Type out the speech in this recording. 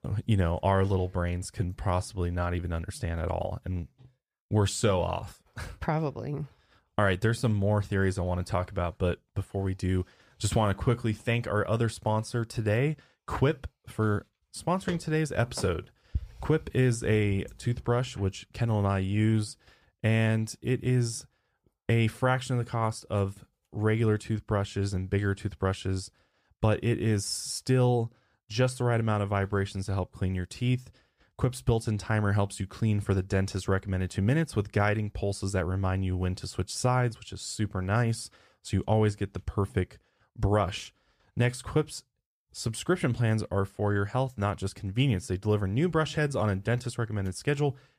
you know, our little brains can possibly not even understand at all. And we're so off. Probably. all right. There's some more theories I want to talk about. But before we do, just want to quickly thank our other sponsor today, Quip, for sponsoring today's episode. Quip is a toothbrush which Kendall and I use. And it is a fraction of the cost of regular toothbrushes and bigger toothbrushes. But it is still. Just the right amount of vibrations to help clean your teeth. Quips built-in timer helps you clean for the dentist recommended two minutes with guiding pulses that remind you when to switch sides, which is super nice. So you always get the perfect brush. Next, Quips subscription plans are for your health, not just convenience. They deliver new brush heads on a dentist recommended schedule